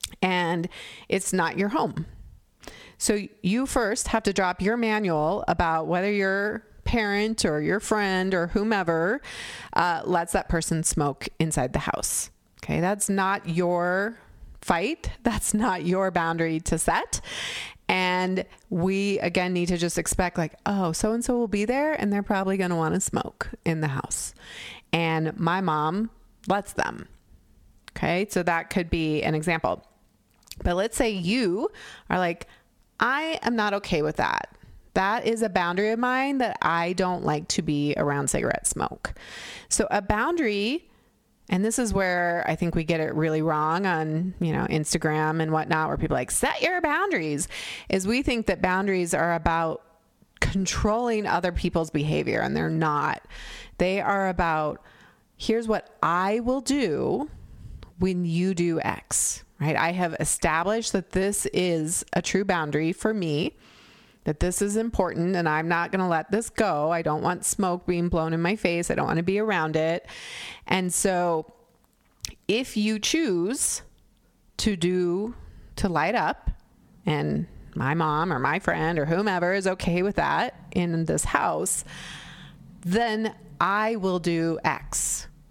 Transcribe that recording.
and it's not your home. So you first have to drop your manual about whether your parent or your friend or whomever uh, lets that person smoke inside the house. Okay. That's not your. Fight. That's not your boundary to set. And we again need to just expect, like, oh, so and so will be there and they're probably going to want to smoke in the house. And my mom lets them. Okay. So that could be an example. But let's say you are like, I am not okay with that. That is a boundary of mine that I don't like to be around cigarette smoke. So a boundary. And this is where I think we get it really wrong on you know Instagram and whatnot where people are like set your boundaries is we think that boundaries are about controlling other people's behavior and they're not. They are about here's what I will do when you do X right I have established that this is a true boundary for me that this is important and I'm not going to let this go. I don't want smoke being blown in my face. I don't want to be around it. And so, if you choose to do to light up, and my mom or my friend or whomever is okay with that in this house, then I will do X.